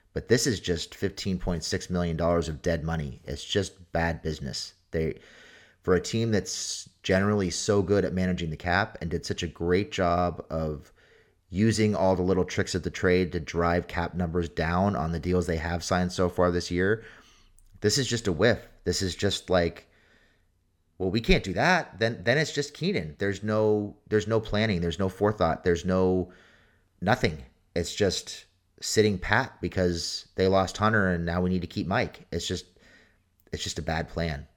but this is just 15.6 million dollars of dead money. it's just bad business they for a team that's generally so good at managing the cap and did such a great job of using all the little tricks of the trade to drive cap numbers down on the deals they have signed so far this year this is just a whiff this is just like, well we can't do that. Then then it's just Keenan. There's no there's no planning. There's no forethought. There's no nothing. It's just sitting pat because they lost Hunter and now we need to keep Mike. It's just it's just a bad plan.